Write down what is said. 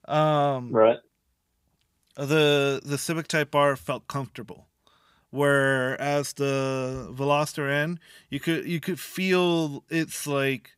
um right the the civic type r felt comfortable as the Veloster N, you could you could feel it's like